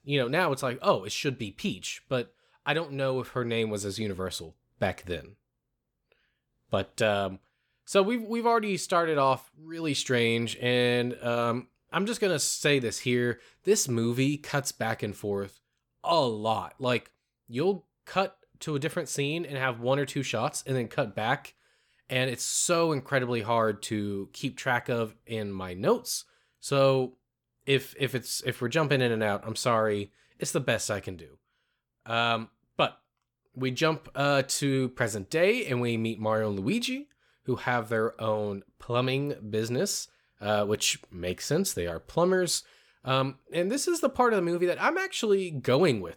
You know, now it's like, oh, it should be Peach, but I don't know if her name was as universal back then but um so we've we've already started off really strange and um i'm just going to say this here this movie cuts back and forth a lot like you'll cut to a different scene and have one or two shots and then cut back and it's so incredibly hard to keep track of in my notes so if if it's if we're jumping in and out i'm sorry it's the best i can do um we jump uh, to present day and we meet Mario and Luigi, who have their own plumbing business, uh, which makes sense. They are plumbers. Um, and this is the part of the movie that I'm actually going